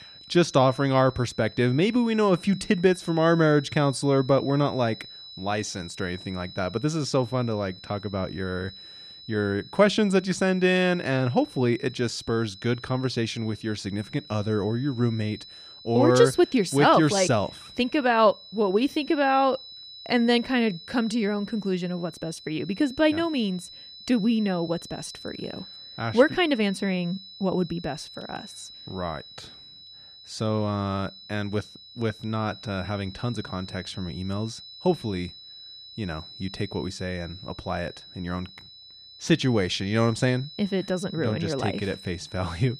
just offering our perspective. maybe we know a few tidbits from our marriage counselor, but we're not like licensed or anything like that. But this is so fun to like talk about your your questions that you send in, and hopefully it just spurs good conversation with your significant other or your roommate or, or just with yourself with yourself. Like, think about what we think about and then kind of come to your own conclusion of what's best for you, because by yeah. no means do we know what's best for you. Ash, we're kind of answering what would be best for us right so uh and with with not uh having tons of context from your emails hopefully you know you take what we say and apply it in your own situation you know what i'm saying if it doesn't ruin Don't just your take life. it at face